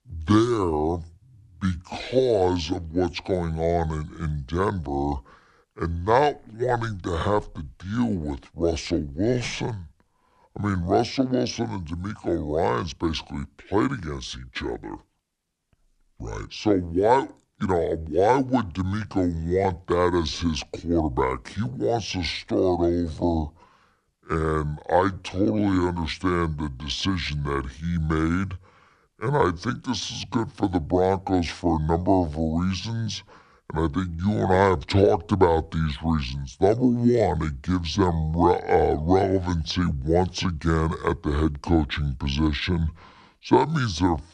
there because of what's going on in, in Denver and not wanting to have to deal with Russell Wilson. I mean, Russell Wilson and D'Amico Ryans basically played against each other. Right. so why you know why would D'Amico want that as his quarterback? He wants to start over, and I totally understand the decision that he made. And I think this is good for the Broncos for a number of reasons. And I think you and I have talked about these reasons. Number one, it gives them re- uh, relevancy once again at the head coaching position. So that means their